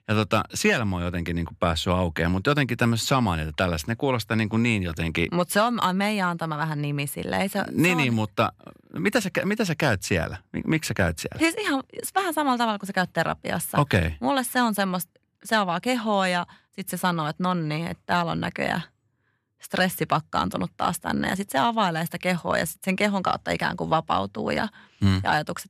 Ja tota, siellä mä oon jotenkin niin kuin päässyt aukeen, mutta jotenkin tämmöistä samaa, että tällaista ne kuulostaa niin kuin niin jotenkin. Mutta se on meidän antama vähän nimi sille. Ei se, se niin, on... mutta mitä sä, mitä sä käyt siellä? Miksi sä käyt siellä? Siis ihan vähän samalla tavalla kuin sä käyt terapiassa. Okei. Okay. Mulle se on semmoista se avaa kehoa ja sitten se sanoo, että nonni, että täällä on näköjään stressi pakkaantunut taas tänne. Ja sitten se availee sitä kehoa ja sit sen kehon kautta ikään kuin vapautuu ja, hmm. ja